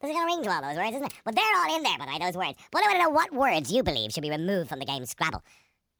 there's a kind of ring to all those words, isn't it? But well, they're all in there, by the way, those words. But I want to know what words you believe should be removed from the game Scrabble.